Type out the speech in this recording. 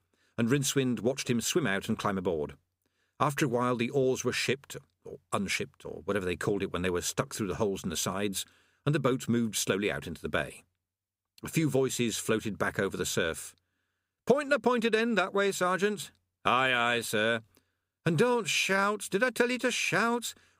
and Rincewind watched him swim out and climb aboard. After a while, the oars were shipped... Or unshipped, or whatever they called it when they were stuck through the holes in the sides, and the boat moved slowly out into the bay. A few voices floated back over the surf. Point the pointed end that way, Sergeant. Aye, aye, sir. And don't shout. Did I tell you to shout?